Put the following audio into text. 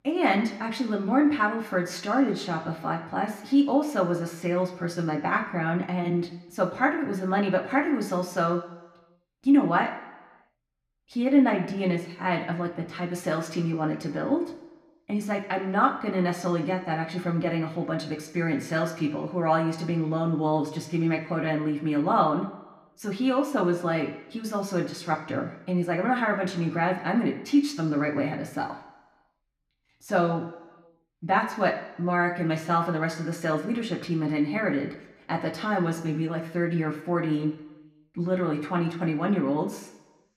and actually, Lamorne Paddleford started Shopify Plus. He also was a salesperson. by background, and so part of it was the money, but part of it was also, you know, what he had an idea in his head of like the type of sales team he wanted to build. And he's like, I'm not going to necessarily get that actually from getting a whole bunch of experienced salespeople who are all used to being lone wolves, just give me my quota and leave me alone. So he also was like, he was also a disruptor. And he's like, I'm going to hire a bunch of new grads. I'm going to teach them the right way how to sell. So that's what Mark and myself and the rest of the sales leadership team had inherited at the time was maybe like 30 or 40, literally 20, 21 year olds.